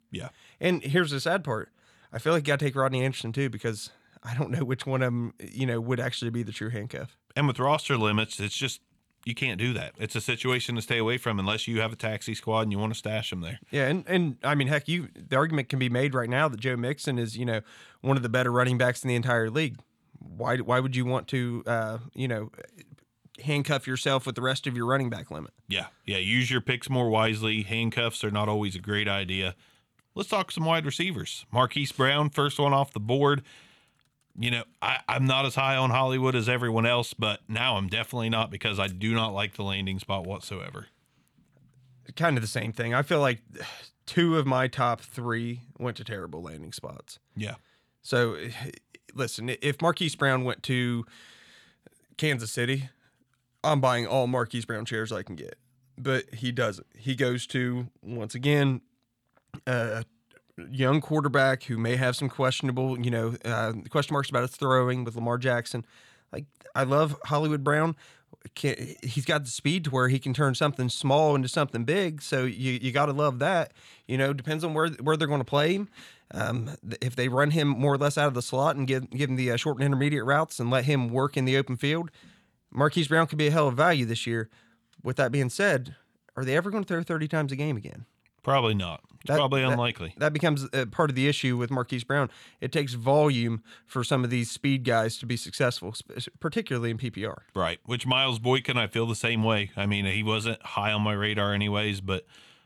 Yeah. And here's the sad part. I feel like you gotta take Rodney Anderson too because. I don't know which one of them, you know, would actually be the true handcuff. And with roster limits, it's just you can't do that. It's a situation to stay away from unless you have a taxi squad and you want to stash them there. Yeah, and and I mean, heck, you—the argument can be made right now that Joe Mixon is, you know, one of the better running backs in the entire league. Why, why would you want to, uh, you know, handcuff yourself with the rest of your running back limit? Yeah, yeah. Use your picks more wisely. Handcuffs are not always a great idea. Let's talk some wide receivers. Marquise Brown, first one off the board. You know, I, I'm not as high on Hollywood as everyone else, but now I'm definitely not because I do not like the landing spot whatsoever. Kind of the same thing. I feel like two of my top three went to terrible landing spots. Yeah. So listen, if Marquise Brown went to Kansas City, I'm buying all Marquise Brown chairs I can get. But he doesn't. He goes to once again, uh Young quarterback who may have some questionable, you know, uh, question marks about his throwing with Lamar Jackson. Like I love Hollywood Brown, can, he's got the speed to where he can turn something small into something big. So you you got to love that, you know. Depends on where where they're going to play him. Um, if they run him more or less out of the slot and give give him the uh, short and intermediate routes and let him work in the open field, Marquise Brown could be a hell of value this year. With that being said, are they ever going to throw thirty times a game again? Probably not. It's that, probably that, unlikely. That becomes a part of the issue with Marquise Brown. It takes volume for some of these speed guys to be successful, particularly in PPR. Right. Which Miles Boykin, I feel the same way. I mean, he wasn't high on my radar, anyways, but